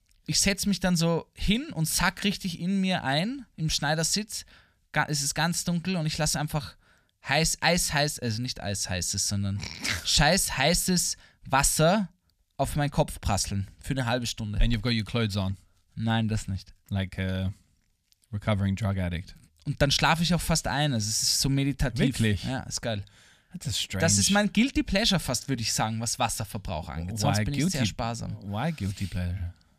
Ich setze mich dann so hin und sack richtig in mir ein im Schneidersitz. Es ist ganz dunkel und ich lasse einfach heiß, Eis heiß, also nicht Eis heißes, sondern Scheiß heißes Wasser auf meinen Kopf prasseln für eine halbe Stunde. And you've got your clothes on. Nein, das nicht. Like a recovering drug addict. Und dann schlafe ich auch fast ein. Also es ist so meditativ. Wirklich. Ja, ist geil. Strange... Das ist mein Guilty Pleasure fast, würde ich sagen, was Wasserverbrauch angeht. Why Sonst bin guilty... ich sehr sparsam. Why Guilty Pleasure? I